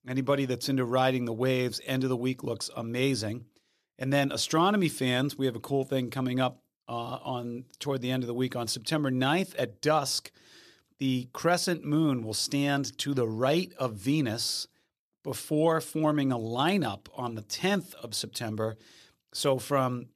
anybody that's into riding the waves, end of the week looks amazing and then astronomy fans we have a cool thing coming up uh, on toward the end of the week on september 9th at dusk the crescent moon will stand to the right of venus before forming a lineup on the 10th of september so from